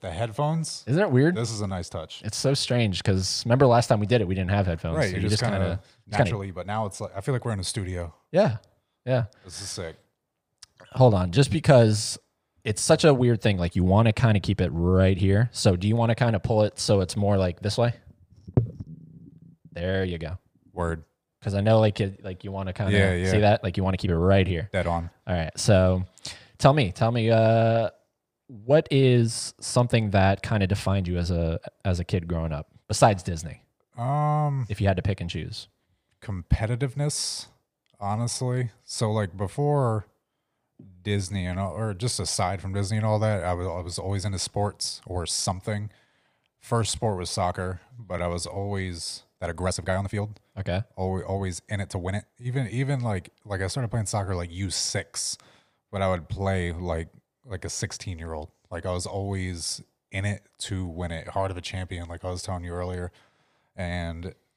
headphones. Isn't it weird? This is a nice touch. It's so strange because remember last time we did it, we didn't have headphones. Right, You're so you just, just, just kind of naturally, just kinda, but now it's like I feel like we're in a studio. Yeah, yeah. This is sick. Hold on, just because it's such a weird thing, like you want to kind of keep it right here. So, do you want to kind of pull it so it's more like this way? There you go. Word. Because I know, like, you, like you want to kind of yeah, see yeah. that, like, you want to keep it right here, dead on. All right. So, tell me, tell me. uh what is something that kind of defined you as a as a kid growing up besides disney um, if you had to pick and choose competitiveness honestly so like before disney and, or just aside from disney and all that I was, I was always into sports or something first sport was soccer but i was always that aggressive guy on the field okay always, always in it to win it even even like like i started playing soccer like u6 but i would play like like a 16 year old. Like I was always in it to win it, hard of a champion like I was telling you earlier. And